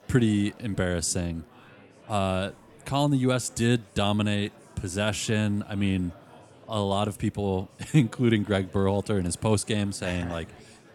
pretty embarrassing. Uh, Colin, the U.S. did dominate possession. I mean, a lot of people, including Greg Burhalter in his post-game saying like.